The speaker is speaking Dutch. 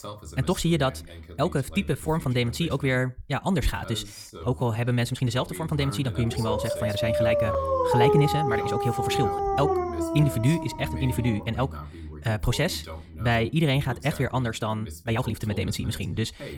En toch zie je dat elke type vorm van dementie ook weer ja, anders gaat dus ook al hebben mensen misschien dezelfde vorm van dementie dan kun je misschien wel zeggen van ja er zijn gelijke gelijkenissen maar er is ook heel veel verschil elk individu is echt een individu en elk uh, proces bij iedereen gaat echt weer anders dan bij jouw geliefde met dementie misschien dus